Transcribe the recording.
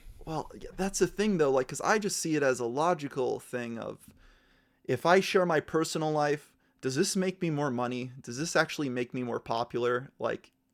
Well, that's the thing though, like, cause I just see it as a logical thing of, if I share my personal life, does this make me more money? Does this actually make me more popular? Like,